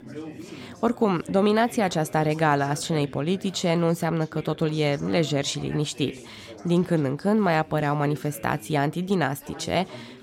Oricum, dominația aceasta regală a scenei politice nu înseamnă că totul e lejer și liniștit, din când în când mai apăreau manifestații antidinastice,